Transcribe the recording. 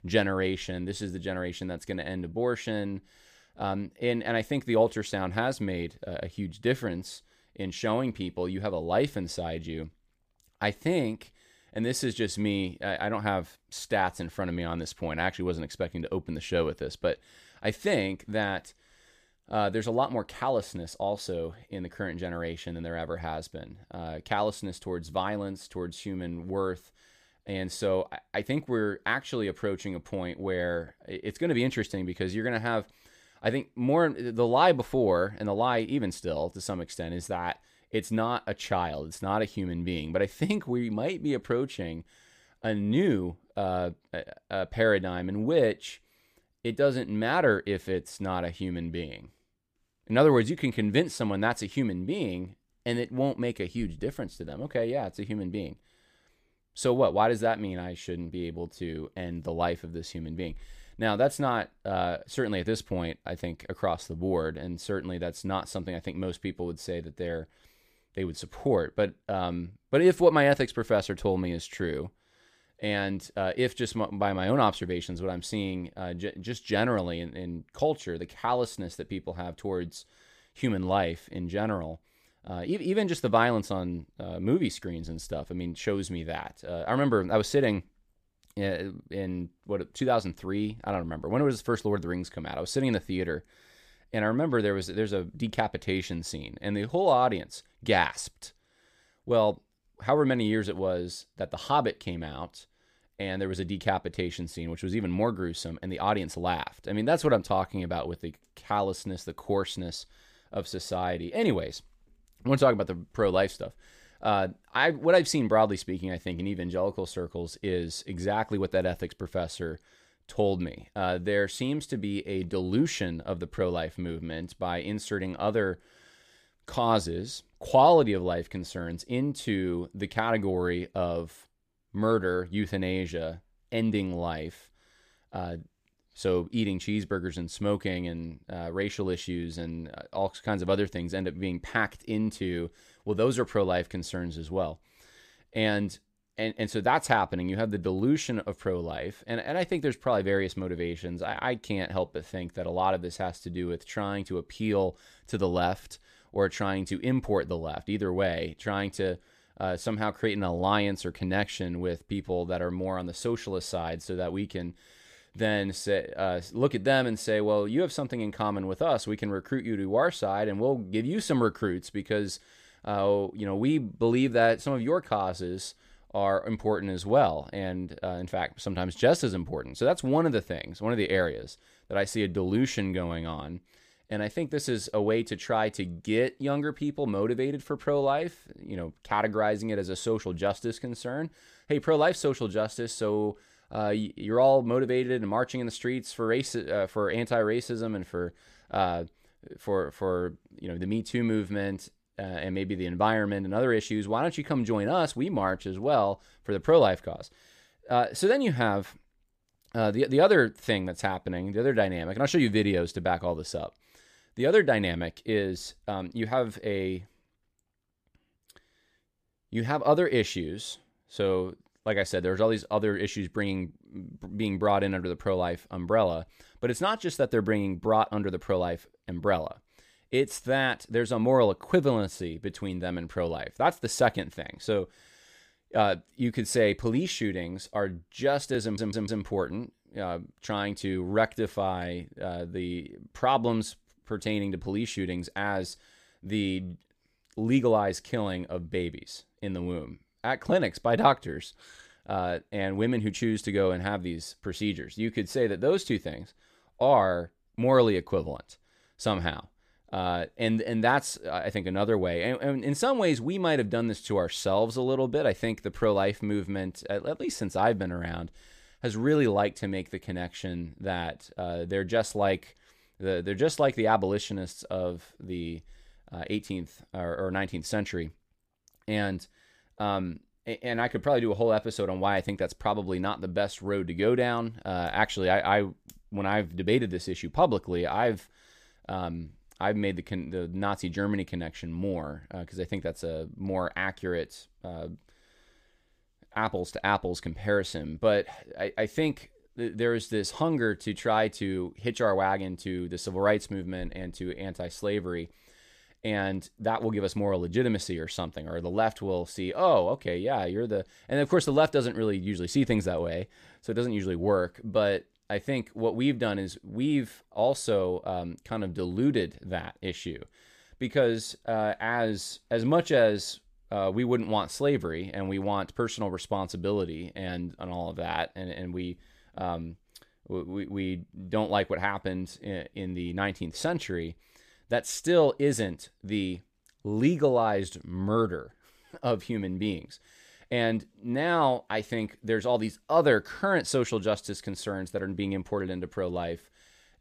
generation, this is the generation that's going to end abortion. Um, and, and I think the ultrasound has made a huge difference in showing people you have a life inside you. I think, and this is just me, I, I don't have stats in front of me on this point. I actually wasn't expecting to open the show with this, but I think that. Uh, there's a lot more callousness also in the current generation than there ever has been. Uh, callousness towards violence, towards human worth. And so I, I think we're actually approaching a point where it's going to be interesting because you're going to have, I think, more the lie before and the lie even still to some extent is that it's not a child, it's not a human being. But I think we might be approaching a new uh, a paradigm in which it doesn't matter if it's not a human being. In other words, you can convince someone that's a human being and it won't make a huge difference to them. Okay, yeah, it's a human being. So what? Why does that mean I shouldn't be able to end the life of this human being? Now that's not uh, certainly at this point, I think across the board, and certainly that's not something I think most people would say that they they would support. But, um, but if what my ethics professor told me is true, and uh, if just my, by my own observations, what I'm seeing uh, ge- just generally in, in culture, the callousness that people have towards human life in general, uh, e- even just the violence on uh, movie screens and stuff, I mean, shows me that. Uh, I remember I was sitting in, in what 2003. I don't remember when it was the first Lord of the Rings come out. I was sitting in the theater, and I remember there was there's a decapitation scene, and the whole audience gasped. Well. However many years it was that the Hobbit came out, and there was a decapitation scene, which was even more gruesome, and the audience laughed. I mean, that's what I'm talking about with the callousness, the coarseness of society. Anyways, I want to talk about the pro-life stuff. Uh, I what I've seen broadly speaking, I think in evangelical circles is exactly what that ethics professor told me. Uh, there seems to be a dilution of the pro-life movement by inserting other. Causes, quality of life concerns into the category of murder, euthanasia, ending life. Uh, so, eating cheeseburgers and smoking and uh, racial issues and uh, all kinds of other things end up being packed into, well, those are pro life concerns as well. And, and, and so that's happening. You have the dilution of pro life. And, and I think there's probably various motivations. I, I can't help but think that a lot of this has to do with trying to appeal to the left. Or trying to import the left. Either way, trying to uh, somehow create an alliance or connection with people that are more on the socialist side, so that we can then say, uh, look at them and say, "Well, you have something in common with us. We can recruit you to our side, and we'll give you some recruits because uh, you know we believe that some of your causes are important as well, and uh, in fact, sometimes just as important." So that's one of the things, one of the areas that I see a dilution going on. And I think this is a way to try to get younger people motivated for pro life. You know, categorizing it as a social justice concern. Hey, pro life social justice. So uh, you're all motivated and marching in the streets for race, uh, for anti-racism, and for uh, for for you know the Me Too movement uh, and maybe the environment and other issues. Why don't you come join us? We march as well for the pro life cause. Uh, so then you have uh, the the other thing that's happening, the other dynamic, and I'll show you videos to back all this up. The other dynamic is um, you have a you have other issues. So, like I said, there's all these other issues bringing being brought in under the pro-life umbrella. But it's not just that they're bringing brought under the pro-life umbrella; it's that there's a moral equivalency between them and pro-life. That's the second thing. So, uh, you could say police shootings are just as important. Uh, trying to rectify uh, the problems. Pertaining to police shootings as the legalized killing of babies in the womb at clinics by doctors uh, and women who choose to go and have these procedures, you could say that those two things are morally equivalent somehow. Uh, and and that's I think another way. And, and in some ways, we might have done this to ourselves a little bit. I think the pro life movement, at least since I've been around, has really liked to make the connection that uh, they're just like. The, they're just like the abolitionists of the uh, 18th or, or 19th century, and um, and I could probably do a whole episode on why I think that's probably not the best road to go down. Uh, actually, I, I when I've debated this issue publicly, I've um, I've made the, con- the Nazi Germany connection more because uh, I think that's a more accurate apples to apples comparison. But I, I think. There's this hunger to try to hitch our wagon to the civil rights movement and to anti-slavery, and that will give us moral legitimacy or something. Or the left will see, oh, okay, yeah, you're the. And of course, the left doesn't really usually see things that way, so it doesn't usually work. But I think what we've done is we've also um, kind of diluted that issue, because uh, as as much as uh, we wouldn't want slavery and we want personal responsibility and and all of that and and we. Um, we, we don't like what happened in, in the 19th century. that still isn't the legalized murder of human beings. and now i think there's all these other current social justice concerns that are being imported into pro-life.